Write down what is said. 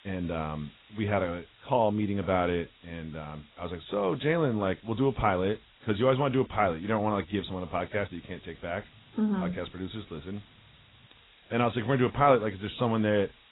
And um, we had a call meeting about it. And um, I was like, so, Jalen, like, we'll do a pilot. Because you always want to do a pilot, you don't want to like give someone a podcast that you can't take back. Mm-hmm. Podcast producers listen. And I was like, if "We're going to do a pilot. Like, is there someone that